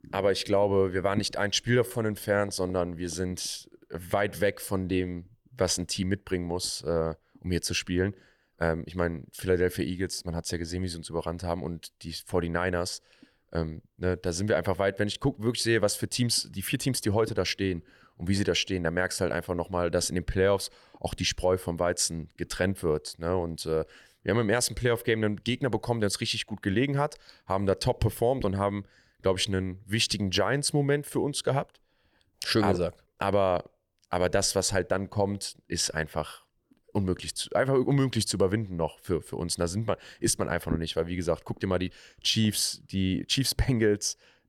Aber ich glaube, wir waren nicht ein Spiel davon entfernt, sondern wir sind weit weg von dem, was ein Team mitbringen muss, äh, um hier zu spielen. Ähm, ich meine, Philadelphia Eagles, man hat es ja gesehen, wie sie uns überrannt haben. Und die 49ers, ähm, ne, da sind wir einfach weit. Wenn ich guck, wirklich sehe, was für Teams, die vier Teams, die heute da stehen und wie sie da stehen, da merkst du halt einfach noch mal, dass in den Playoffs auch die Spreu vom Weizen getrennt wird. ne Und äh, wir haben im ersten Playoff-Game einen Gegner bekommen, der uns richtig gut gelegen hat, haben da top performt und haben glaube ich einen wichtigen Giants-Moment für uns gehabt schön gesagt aber, aber, aber das was halt dann kommt ist einfach unmöglich zu, einfach unmöglich zu überwinden noch für, für uns und da sind man ist man einfach noch nicht weil wie gesagt guckt dir mal die Chiefs die Chiefs Bengals